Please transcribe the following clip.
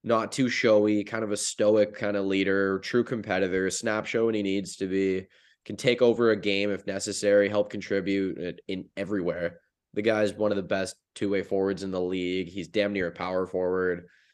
not too showy kind of a stoic kind of leader true competitor a snapshot when he needs to be can take over a game if necessary help contribute in everywhere the guy's one of the best two-way forwards in the league he's damn near a power forward